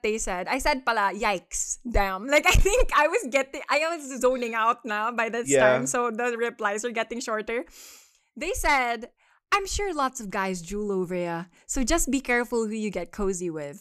they said, I said pala, yikes, damn. Like I think I was getting I was zoning out now by this yeah. time, so the replies are getting shorter. They said, I'm sure lots of guys drool over ya. So just be careful who you get cozy